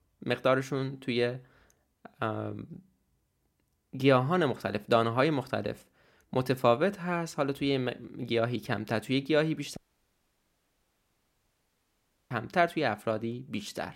مقدارشون توی گیاهان مختلف دانه های مختلف متفاوت هست حالا توی گیاهی کمتر توی گیاهی بیشتر کمتر توی افرادی